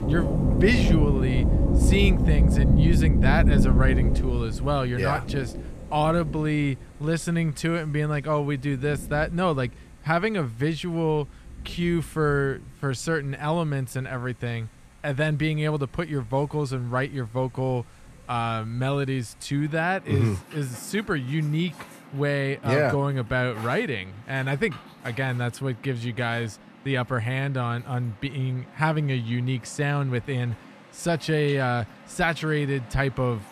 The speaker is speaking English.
you're visually seeing things and using that as a writing tool as well you're yeah. not just audibly listening to it and being like oh we do this that no like having a visual cue for for certain elements and everything and then being able to put your vocals and write your vocal uh melodies to that mm-hmm. is is a super unique way of yeah. going about writing. And I think again, that's what gives you guys the upper hand on on being having a unique sound within such a uh saturated type of